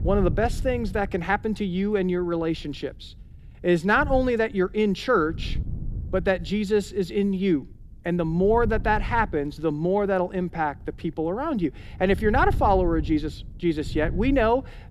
One of the best things that can happen to you and your relationships is not only that you're in church. But that Jesus is in you. And the more that that happens, the more that'll impact the people around you. And if you're not a follower of Jesus, Jesus yet, we know